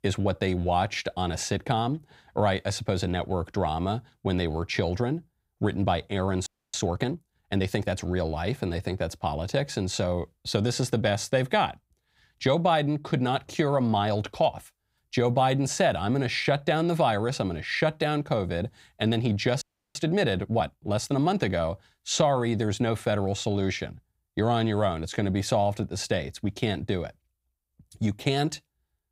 is what they watched on a sitcom, or I suppose a network drama when they were children, written by Aaron Sorkin, and they think that's real life, and they think that's politics, and so so this is the best they've got. Joe Biden could not cure a mild cough. Joe Biden said, I'm going to shut down the virus. I'm going to shut down COVID. And then he just admitted, what, less than a month ago, sorry, there's no federal solution. You're on your own. It's going to be solved at the states. We can't do it. You can't